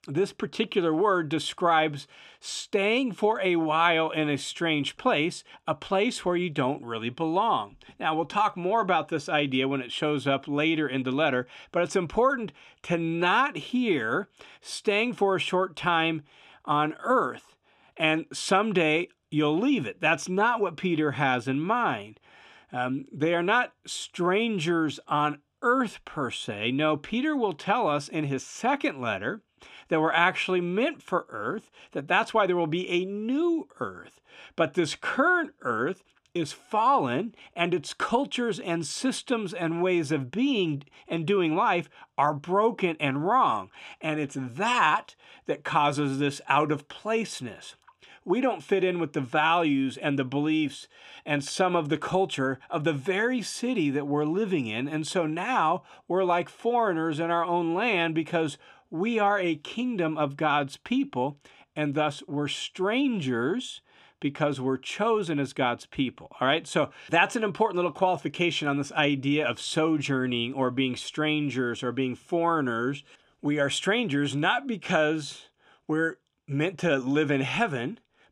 this particular word describes staying for a while in a strange place, a place where you don't really belong. Now, we'll talk more about this idea when it shows up later in the letter, but it's important to not hear staying for a short time on earth and someday you'll leave it. That's not what Peter has in mind. Um, they are not strangers on earth per se. No, Peter will tell us in his second letter that were actually meant for earth that that's why there will be a new earth but this current earth is fallen and its cultures and systems and ways of being and doing life are broken and wrong and it's that that causes this out of placeness we don't fit in with the values and the beliefs and some of the culture of the very city that we're living in and so now we're like foreigners in our own land because we are a kingdom of God's people and thus we're strangers because we're chosen as God's people. All right? So that's an important little qualification on this idea of sojourning or being strangers or being foreigners. We are strangers not because we're meant to live in heaven,